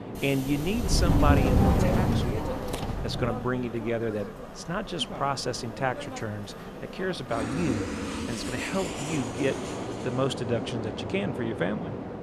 and you need somebody in the tax world that's going to bring you together that it's not just processing tax returns that cares about you and it's going to help you get the most deductions that you can for your family